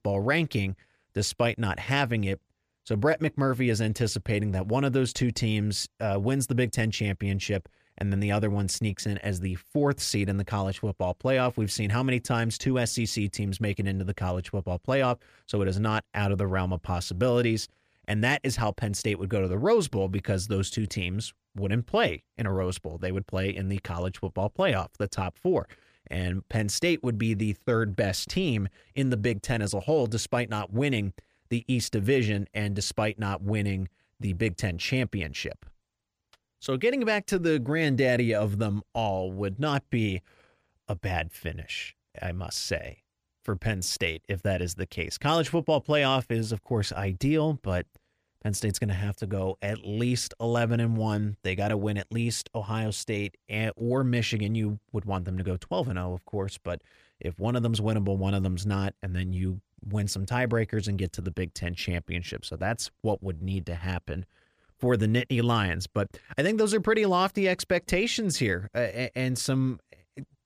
ranking, despite not having it. So, Brett McMurphy is anticipating that one of those two teams uh, wins the Big Ten championship. And then the other one sneaks in as the fourth seed in the college football playoff. We've seen how many times two SEC teams make it into the college football playoff. So it is not out of the realm of possibilities. And that is how Penn State would go to the Rose Bowl because those two teams wouldn't play in a Rose Bowl. They would play in the college football playoff, the top four. And Penn State would be the third best team in the Big Ten as a whole, despite not winning the East Division and despite not winning the Big Ten championship. So, getting back to the granddaddy of them all would not be a bad finish, I must say, for Penn State if that is the case. College football playoff is, of course, ideal, but Penn State's going to have to go at least 11 and 1. They got to win at least Ohio State or Michigan. You would want them to go 12 and 0, of course, but if one of them's winnable, one of them's not, and then you win some tiebreakers and get to the Big Ten championship. So, that's what would need to happen. For the Nittany Lions, but I think those are pretty lofty expectations here, uh, and some